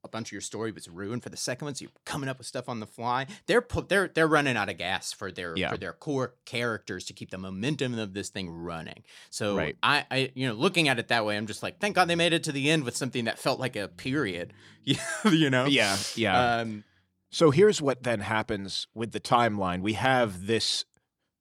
a bunch of your story was ruined for the second one. So you're coming up with stuff on the fly. They're pu- they're they're running out of gas for their yeah. for their core characters to keep the momentum of this thing running. So right. I I you know, looking at it that way, I'm just like, thank god they made it to the end with something that felt like a period. you know? yeah, yeah. Um, so here's what then happens with the timeline. We have this